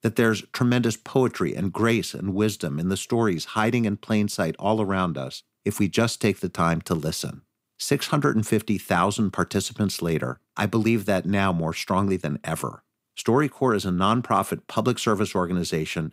that there's tremendous poetry and grace and wisdom in the stories hiding in plain sight all around us if we just take the time to listen 650000 participants later i believe that now more strongly than ever StoryCorps is a nonprofit public service organization,